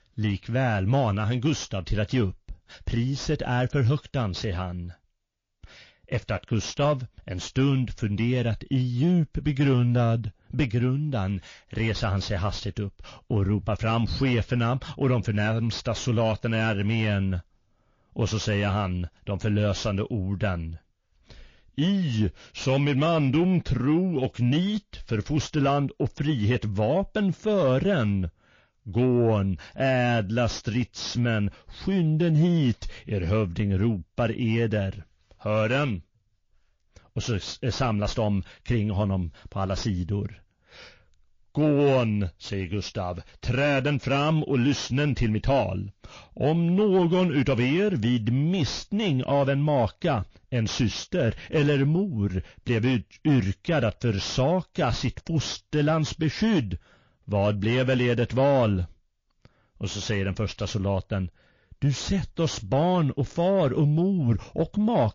Likväl manar han Gustav till att ge upp. Priset är för högt anser han. Efter att Gustav en stund funderat i djup begrundad, begrundan reser han sig hastigt upp och ropar fram cheferna och de förnärmsta soldaterna i armén. Och så säger han de förlösande orden I som i mandom, tro och nit, för fosterland och frihet vapen fören. Gån, ädla stridsmän, skynden hit, er hövding ropar eder, hören. Och så samlas de kring honom på alla sidor. ”Gån”, säger Gustav, ”träden fram och lyssnen till mitt tal. Om någon av er vid mistning av en maka, en syster eller mor, blev y- yrkad att försaka sitt fosterlands beskydd, vad bleve ledet val?” Och så säger den första soldaten, ”Du sett oss barn och far och mor och